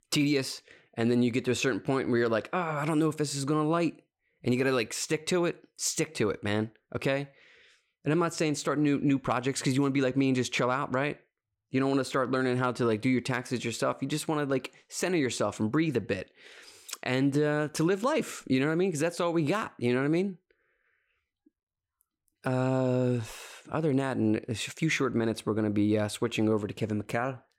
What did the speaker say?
tedious and then you get to a certain point where you're like oh i don't know if this is gonna light and you gotta like stick to it stick to it man okay and i'm not saying start new new projects because you want to be like me and just chill out right you don't want to start learning how to like do your taxes yourself you just want to like center yourself and breathe a bit and uh to live life you know what i mean because that's all we got you know what i mean uh other than that, in a few short minutes, we're going to be uh, switching over to Kevin McCall.